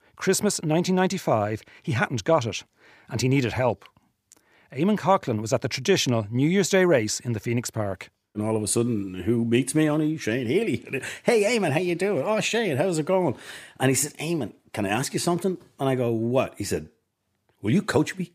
Christmas 1995, he hadn't got it, and he needed help. Amon Coughlin was at the traditional New Year's Day race in the Phoenix Park. And all of a sudden who meets me? Only Shane Healy. Hey Eamon, how you doing? Oh Shane, how's it going? And he said, Eamon, can I ask you something? And I go, What? He said, Will you coach me?